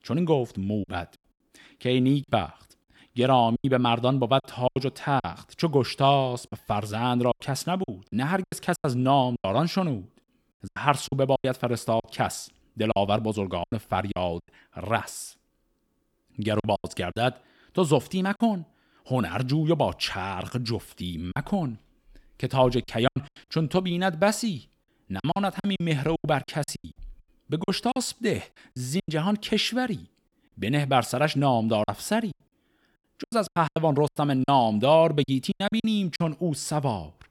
چون این گفت موبت که این نیک بخت گرامی به مردان بابد تاج و تخت چو گشتاسب فرزند را کس نبود نه هرگز کس از نامداران شنود ز هر سو باید فرستاد کس دلاور بزرگان فریاد رس گرو بازگردد تو زفتی مکن هنر و با چرخ جفتی مکن که تاج کیان چون تو بیند بسی نماند همین مهر او بر کسی به گشتاس ده زین جهان کشوری به نه بر سرش نامدار افسری جز از پهلوان رستم نامدار به گیتی نبینیم چون او سوار